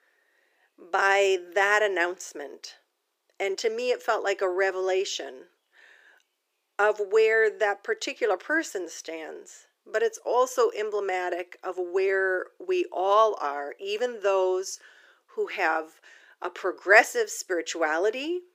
by that announcement and to me, it felt like a revelation of where that particular person stands. But it's also emblematic of where we all are, even those who have a progressive spirituality,